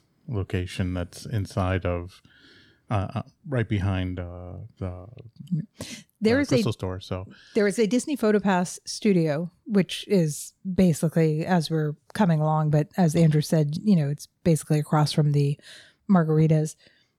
location that's inside of, uh, uh, right behind uh, the there uh, is Crystal a store. So there is a Disney Photo Pass Studio, which is basically as we're coming along. But as Andrew said, you know, it's basically across from the Margaritas.